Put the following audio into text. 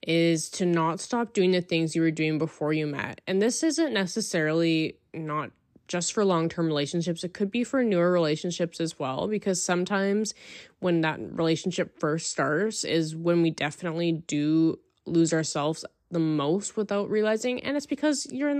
is to not stop doing the things you were doing before you met. And this isn't necessarily not. Just for long term relationships, it could be for newer relationships as well, because sometimes when that relationship first starts, is when we definitely do lose ourselves the most without realizing. And it's because you're